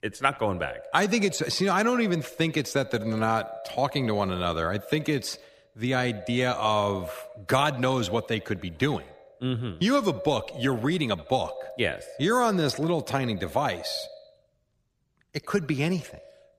it's not going back. I think it's. You know, I don't even think it's that they're not talking to one another. I think it's. The idea of God knows what they could be doing. Mm-hmm. You have a book. You're reading a book. Yes. You're on this little tiny device. It could be anything.